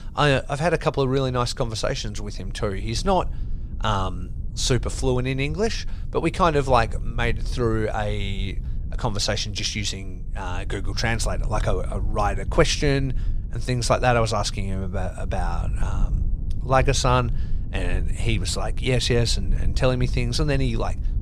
I, I've had a couple of really nice conversations with him too. He's not um, super fluent in English, but we kind of like made it through a, a conversation just using uh, Google Translate, like a write a writer question and things like that. I was asking him about about um, Lagosan. And he was like, yes, yes, and, and telling me things. And then he like